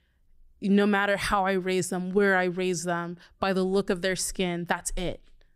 no matter how i raise them where i raise them by the look of their skin that's it